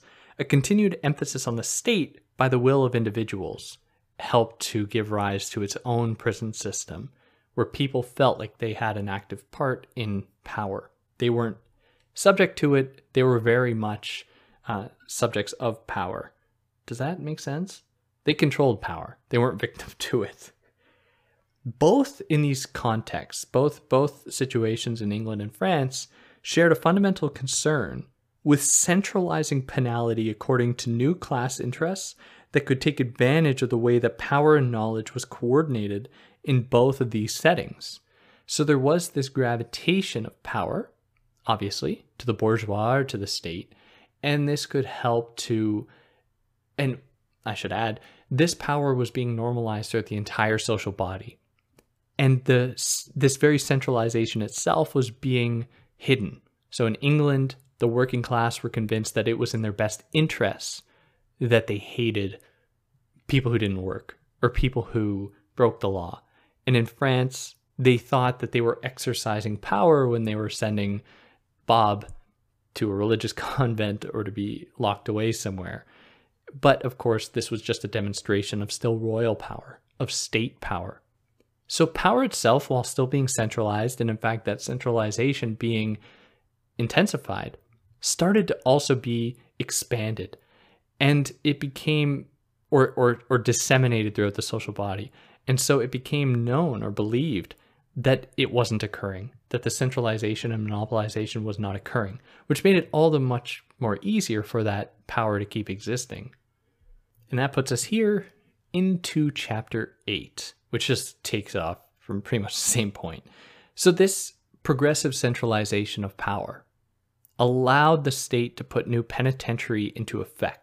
a continued emphasis on the state by the will of individuals helped to give rise to its own prison system where people felt like they had an active part in power. They weren't subject to it they were very much uh, subjects of power does that make sense they controlled power they weren't victim to it both in these contexts both both situations in england and france shared a fundamental concern with centralizing penality according to new class interests that could take advantage of the way that power and knowledge was coordinated in both of these settings so there was this gravitation of power Obviously, to the bourgeois, to the state, and this could help to, and I should add, this power was being normalized throughout the entire social body, and the this, this very centralization itself was being hidden. So, in England, the working class were convinced that it was in their best interests that they hated people who didn't work or people who broke the law, and in France, they thought that they were exercising power when they were sending bob to a religious convent or to be locked away somewhere but of course this was just a demonstration of still royal power of state power so power itself while still being centralized and in fact that centralization being intensified started to also be expanded and it became or, or, or disseminated throughout the social body and so it became known or believed that it wasn't occurring that the centralization and monopolization was not occurring which made it all the much more easier for that power to keep existing and that puts us here into chapter 8 which just takes off from pretty much the same point so this progressive centralization of power allowed the state to put new penitentiary into